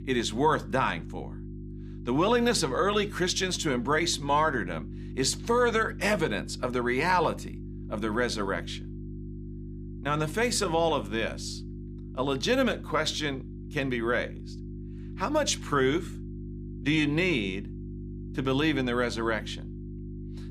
it is worth dying for. The willingness of early Christians to embrace martyrdom is further evidence of the reality of the resurrection. Now, in the face of all of this, a legitimate question can be raised How much proof do you need? To believe in the resurrection.